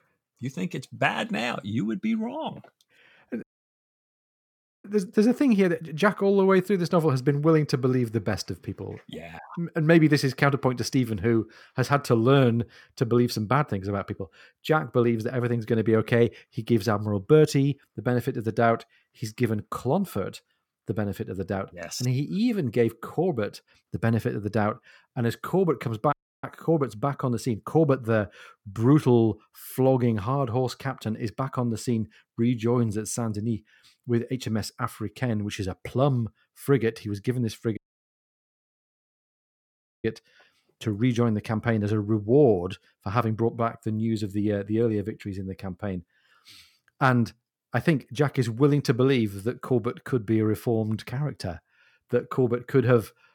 you think it's bad now, you would be wrong. There's, there's a thing here that Jack, all the way through this novel, has been willing to believe the best of people. Yeah. M- and maybe this is counterpoint to Stephen, who has had to learn to believe some bad things about people. Jack believes that everything's going to be okay. He gives Admiral Bertie the benefit of the doubt, he's given Clonford. The benefit of the doubt. Yes. And he even gave Corbett the benefit of the doubt. And as Corbett comes back, Corbett's back on the scene. Corbett, the brutal, flogging, hard horse captain, is back on the scene, rejoins at Saint Denis with HMS Afrikaine, which is a plum frigate. He was given this frigate to rejoin the campaign as a reward for having brought back the news of the, uh, the earlier victories in the campaign. And I think Jack is willing to believe that Corbett could be a reformed character, that Corbett could have